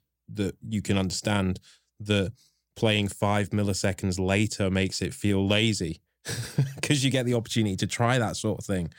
That you can understand that playing five milliseconds later makes it feel lazy. Cause you get the opportunity to try that sort of thing